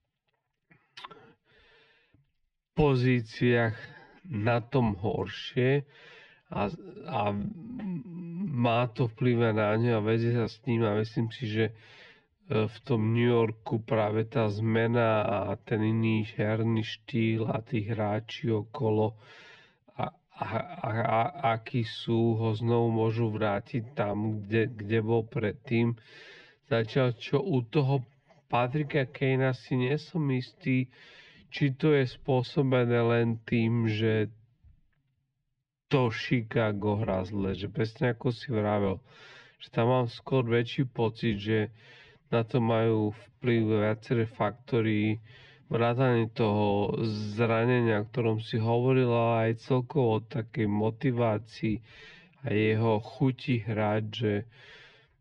pozíciách na tom horšie a, a má to vplyv na neho a vezie sa s ním a myslím si, že v tom New Yorku práve tá zmena a ten iný herný štýl a tí hráči okolo a, a, a, a, a aký sú, ho znovu môžu vrátiť tam, kde, kde bol predtým. Zatiaľ, čo u toho Patrika Kejna si nesom istý, či to je spôsobené len tým, že to Chicago hrazle, zle, že presne ako si vravel, že tam mám skôr väčší pocit, že na to majú vplyv viaceré faktory, vrátanie toho zranenia, o ktorom si hovorila, aj celkovo o takej motivácii a jeho chuti hrať, že